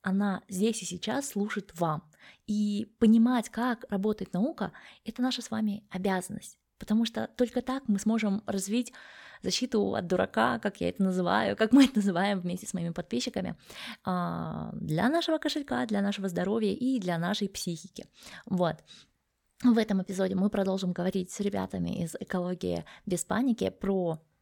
она здесь и сейчас служит вам. И понимать, как работает наука, это наша с вами обязанность. Потому что только так мы сможем развить защиту от дурака, как я это называю, как мы это называем вместе с моими подписчиками, для нашего кошелька, для нашего здоровья и для нашей психики. Вот. В этом эпизоде мы продолжим говорить с ребятами из экологии без паники про